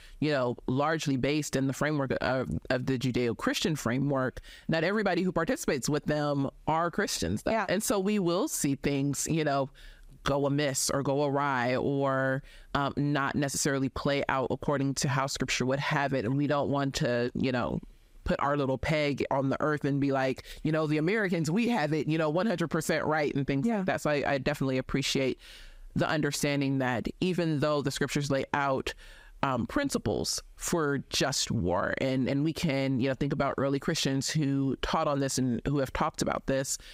you know largely based in the framework of, of the judeo-christian framework not everybody who participates with them are christians yeah. and so we will see things you know go amiss or go awry or um, not necessarily play out according to how scripture would have it and we don't want to you know Put our little peg on the earth and be like, you know, the Americans. We have it, you know, one hundred percent right and things yeah. like that. So I, I definitely appreciate the understanding that even though the scriptures lay out um, principles for just war, and and we can, you know, think about early Christians who taught on this and who have talked about this,